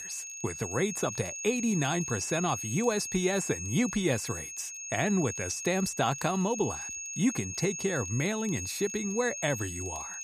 with rates up to 89% off USPS and UPS rates. And with the Stamps.com mobile app, you can take care of mailing and shipping wherever you are.